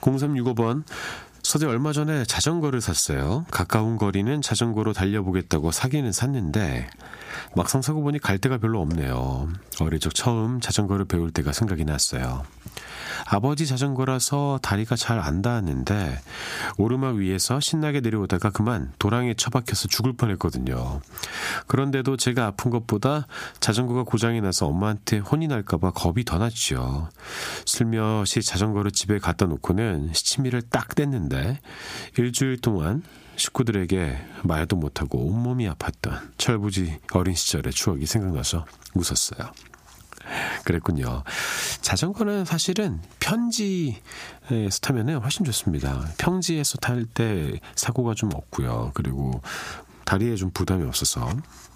0365번 서재 얼마 전에 자전거를 샀어요. 가까운 거리는 자전거로 달려보겠다고 사기는 샀는데, 막상 사고보니 갈 데가 별로 없네요. 어릴 적 처음 자전거를 배울 때가 생각이 났어요. 아버지 자전거라서 다리가 잘안 닿았는데, 오르막 위에서 신나게 내려오다가 그만 도랑에 처박혀서 죽을 뻔 했거든요. 그런데도 제가 아픈 것보다 자전거가 고장이 나서 엄마한테 혼이 날까봐 겁이 더 났죠. 슬며시 자전거를 집에 갖다 놓고는 시침미를 딱 뗐는데 일주일 동안 식구들에게 말도 못하고 온 몸이 아팠던 철부지 어린 시절의 추억이 생각나서 웃었어요. 그랬군요. 자전거는 사실은 편지에서 타면 훨씬 좋습니다. 평지에서 탈때 사고가 좀 없고요. 그리고 다리에 좀 부담이 없어서